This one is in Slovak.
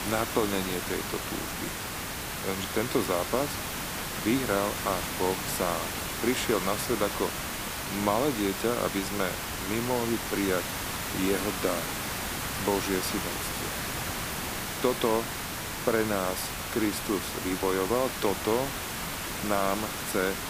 naplnenie tejto túžby. Lenže tento zápas vyhral až Boh sám. Prišiel na svet ako malé dieťa, aby sme my mohli prijať jeho dar, Božie synomstvo. Toto pre nás Kristus vybojoval, toto nám chce